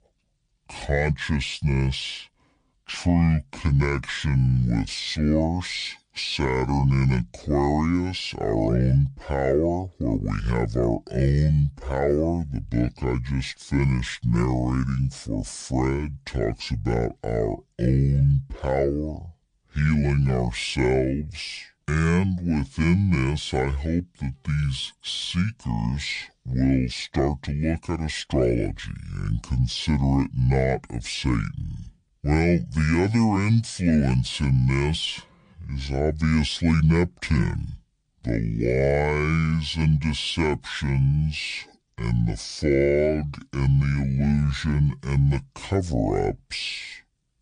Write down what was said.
Consciousness, true connection with Source, Saturn in Aquarius, our own power, where we have our own power. The book I just finished narrating for Fred talks about our own power, healing ourselves. And within this, I hope that these seekers will start to look at astrology and consider it not of Satan. Well, the other influence in this is obviously Neptune. The lies and deceptions, and the fog and the illusion and the cover ups.